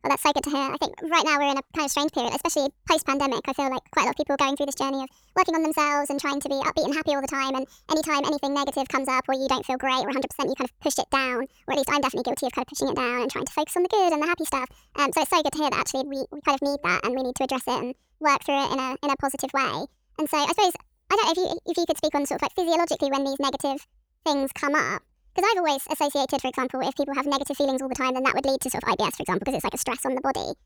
well, that's so good to hear. I think right now we're in a kind of strange period, especially post-pandemic. I feel like quite a lot of people are going through this journey of working on themselves and trying to be upbeat and happy all the time. And anytime anything negative comes up or you don't feel great or 100% you kind of push it down, or at least I'm definitely guilty of kind of pushing it down and trying to focus on the good and the happy stuff. Um, so it's so good to hear that actually we we kind of need that and we need to address it and work through it in a in a positive way and so i suppose i don't know if you if you could speak on sort of like physiologically when these negative things come up because i've always associated for example if people have negative feelings all the time then that would lead to sort of ibs for example because it's like a stress on the body